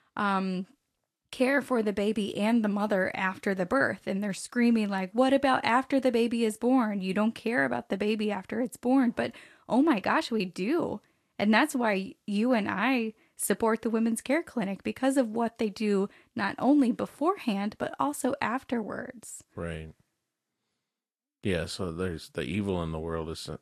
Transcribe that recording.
um, care for the baby and the mother after the birth and they're screaming like what about after the baby is born you don't care about the baby after it's born but oh my gosh we do and that's why you and i support the women's care clinic because of what they do not only beforehand but also afterwards right yeah so there's the evil in the world is,